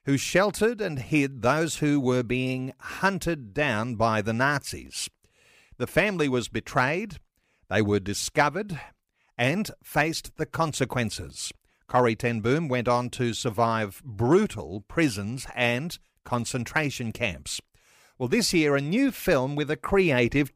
who sheltered and hid those who were being hunted down by the Nazis. The family was betrayed, they were discovered and faced the consequences. Corrie Ten Boom went on to survive brutal prisons and concentration camps. Well this year a new film with a creative